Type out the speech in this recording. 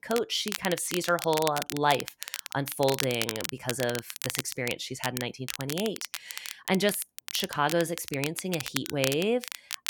coach. She kind of sees her whole life unfolding because of this experience she's had in 1928, and just Chicago is experiencing a heat wave uh, in